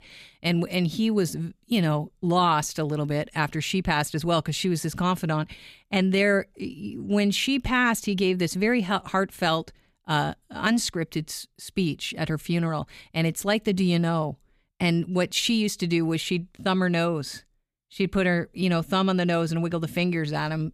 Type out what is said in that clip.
and and he was you know lost a little bit after she passed as well because she was his confidant and there when she passed he gave this very heart- heartfelt uh, unscripted speech at her funeral and it's like the do you know and what she used to do was she'd thumb her nose, she'd put her, you know, thumb on the nose and wiggle the fingers at him.